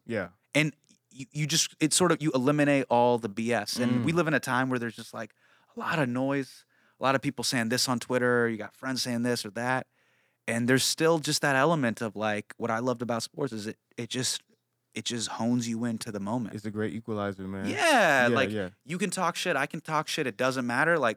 Yeah, and you, you just it's sort of you eliminate all the BS. And mm. we live in a time where there's just like a lot of noise, a lot of people saying this on Twitter. You got friends saying this or that, and there's still just that element of like what I loved about sports is it it just it just hones you into the moment. It's a great equalizer, man. Yeah, yeah like yeah. you can talk shit, I can talk shit, it doesn't matter